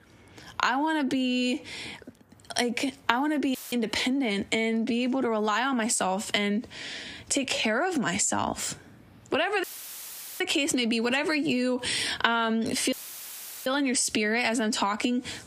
I want to be, like, I want to be independent and be able to rely on myself and take care of myself. Whatever the case may be, whatever you um, feel in your spirit as I'm talking,